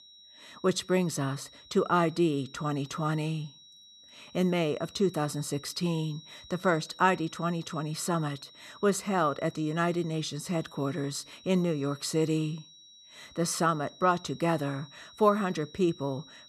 Which brings us to ID 2020. In May of 2016, the first ID 2020 summit was held at the United Nations headquarters in New York City. The summit brought together 400 people